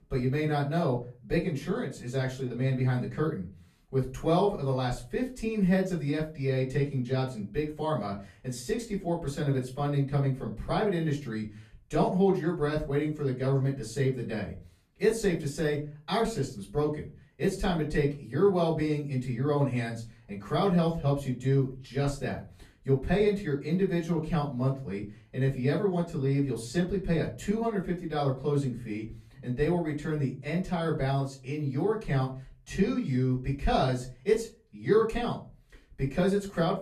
but you may not know Big Insurance is actually the man behind the curtain with twelve of the last fifteen heads of the FDA taking jobs in Big Pharma and sixty four percent of its funding coming from private industry. Don't hold your breath waiting for the government to save the day. It's safe to say our system's broken. It's time to take your well being into your own hands, and Crowd Health helps you do just that. You'll pay into your individual account monthly, and if you ever want to leave, you'll simply pay a two hundred fifty dollar closing fee, and they will return the entire balance in your account to you because it's your account. Because it's